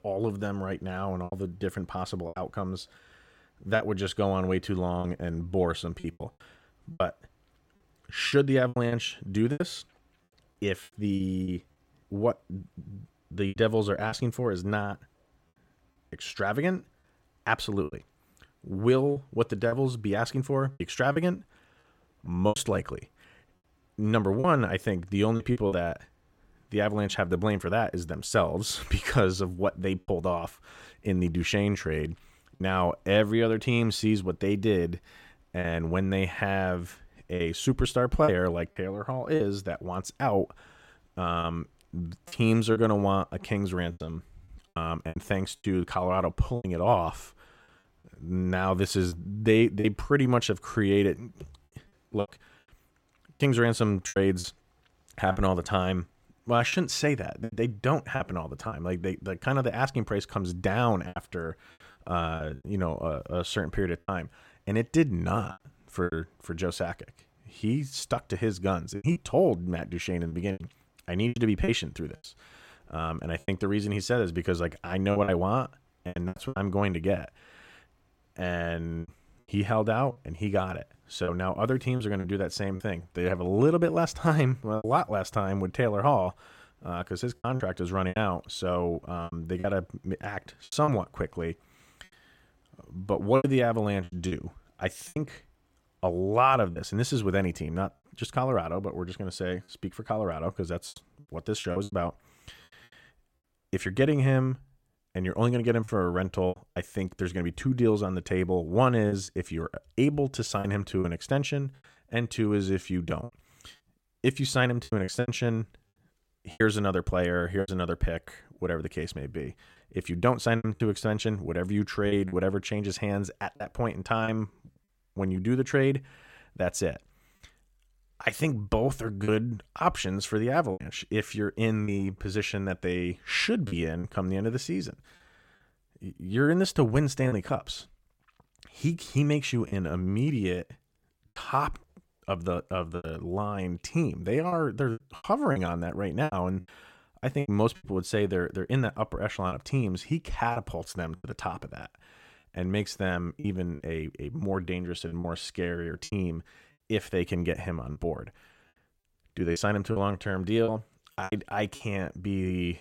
all of them right now and all the different possible outcomes. That would just go on way too long and bore some people. But should the Avalanche do this? If the what the devils are asking for is not extravagant absolutely will what the devils be asking for be extravagant most likely number 1 i think the only people that the avalanche have the blame for that is themselves because of what they pulled off in the duchesne trade now every other team sees what they did and when they have a superstar player like taylor hall is that wants out um teams are going to want a kings ransom um and thanks to Colorado pulling it off now this is they they pretty much have created look kings ransom trades happen all the time well I shouldn't say that they they don't happen all the time like they the kind of the asking price comes down after uh you know a, a certain period of time and it did not for for Joe Sakic he stuck to his guns and he told Matt Duchene in the beginning I need you to be patient through this, um, and I think the reason he said it is because like I know what I want, and that's what I'm going to get. And he held out, and he got it. So now other teams are going to do that same thing. They have a little bit less time, well, a lot less time with Taylor Hall, because uh, his contract is running out. So um, they got to act somewhat quickly. But what did the Avalanche do? I think. A lot of this, and this is with any team, not just Colorado, but we're just going to say speak for Colorado, because that's what this show is about. If you're getting him and you're only going to get him for a rental, I think there's going to be two deals on the table. One is if you're able to sign him to an extension, and two is if you don't. If you sign him to an extension, here's another player, here's another pick, whatever the case may be. If you don't sign him to extension, whatever you trade, whatever changes hands at that point in time. When you do the trade, that's it. I think both are good options for the Avalanche if you're in the position that they should be in come the end of the season. You're in this to win Stanley Cups. He, he makes you an immediate top of the of the line team. They are they're hovering on that right now and I think most people would say they're they're in the upper echelon of teams. He catapults them to the top of that and makes them even a, a more dangerous and more scarier team if they can get him on board do they sign him to a long-term deal i, I can't be